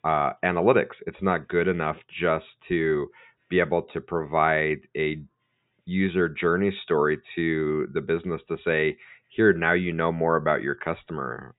uh, analytics. It's not good enough just to be able to provide a user journey story to the business to say, "Here, now you know more about your customer."